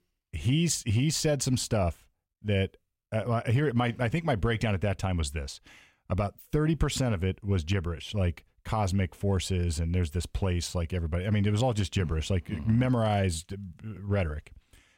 he's, he said some stuff that uh, here my I think my breakdown at that time was this about 30 percent of it was gibberish like cosmic forces and there's this place like everybody I mean it was all just gibberish like mm-hmm. memorized rhetoric